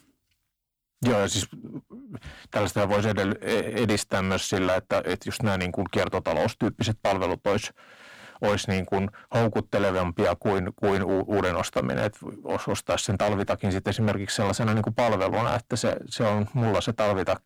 Joo, ja siis tällaista voisi edistää myös sillä, että, että just nämä niin kuin kiertotaloustyyppiset palvelut olisi, olisi niin kuin houkuttelevampia kuin, kuin uuden ostaminen. Että ostaa sen talvitakin sitten esimerkiksi sellaisena niin kuin palveluna, että se, on mulla se